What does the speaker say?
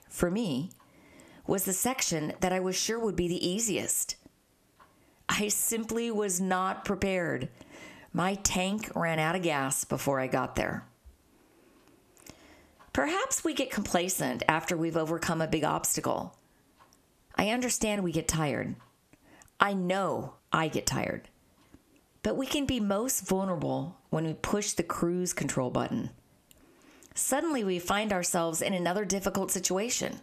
for me. Was the section that I was sure would be the easiest. I simply was not prepared. My tank ran out of gas before I got there. Perhaps we get complacent after we've overcome a big obstacle. I understand we get tired. I know I get tired. But we can be most vulnerable when we push the cruise control button. Suddenly we find ourselves in another difficult situation.